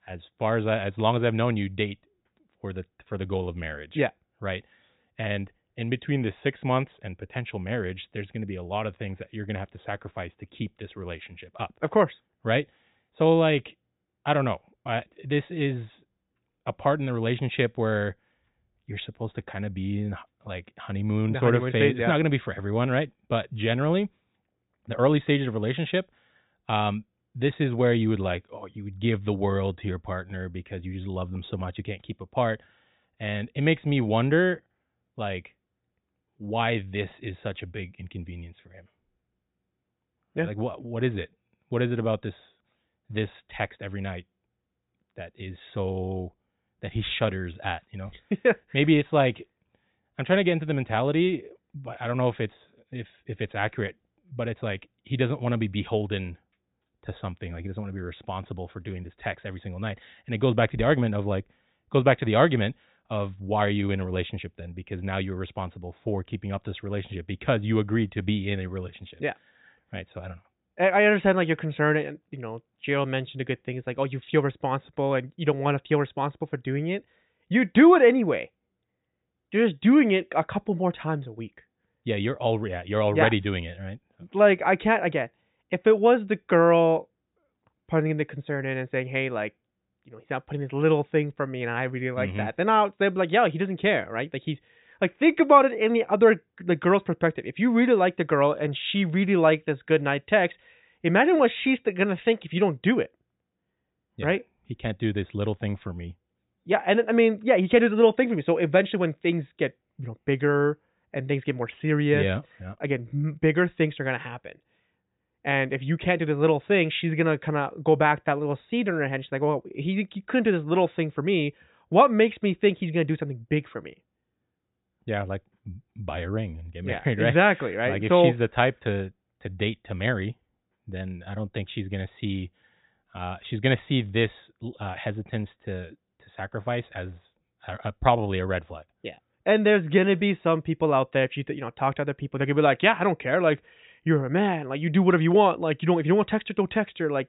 as far as I, as long as I've known you, date for the for the goal of marriage. Yeah. Right. And in between the six months and potential marriage, there's going to be a lot of things that you're going to have to sacrifice to keep this relationship up. Of course. Right. So like, I don't know. I, this is a part in the relationship where you're supposed to kind of be in like honeymoon the sort honeymoon of phase. phase yeah. It's not going to be for everyone, right? But generally, the early stages of relationship. Um this is where you would like oh you would give the world to your partner because you just love them so much you can't keep apart and it makes me wonder like why this is such a big inconvenience for him yeah. like what what is it what is it about this this text every night that is so that he shudders at you know maybe it's like I'm trying to get into the mentality, but I don't know if it's if if it's accurate, but it's like he doesn't want to be beholden. To something like he doesn't want to be responsible for doing this text every single night and it goes back to the argument of like it goes back to the argument of why are you in a relationship then because now you're responsible for keeping up this relationship because you agreed to be in a relationship. Yeah. Right. So I don't know. I understand like your concern and you know Gerald mentioned a good thing it's like oh you feel responsible and you don't want to feel responsible for doing it. You do it anyway. You're just doing it a couple more times a week. Yeah you're already yeah you're already yeah. doing it right like I can't again if it was the girl putting the concern in and saying, "Hey, like, you know, he's not putting this little thing for me, and I really like mm-hmm. that," then I will would be like, "Yeah, he doesn't care, right?" Like he's like, think about it in the other the girl's perspective. If you really like the girl and she really liked this good night text, imagine what she's gonna think if you don't do it, yeah. right? He can't do this little thing for me. Yeah, and then, I mean, yeah, he can't do this little thing for me. So eventually, when things get you know bigger and things get more serious, yeah, yeah. again, bigger things are gonna happen. And if you can't do this little thing, she's gonna kind of go back that little seed in her head. She's like, "Well, he, he couldn't do this little thing for me. What makes me think he's gonna do something big for me?" Yeah, like buy a ring and get married. Yeah, right? exactly. Right. Like so, if she's the type to to date to marry, then I don't think she's gonna see uh, she's gonna see this uh, hesitance to to sacrifice as a, a, probably a red flag. Yeah and there's gonna be some people out there if you, you know talk to other people they're gonna be like yeah i don't care like you're a man like you do whatever you want like you don't if you don't want to text her don't text her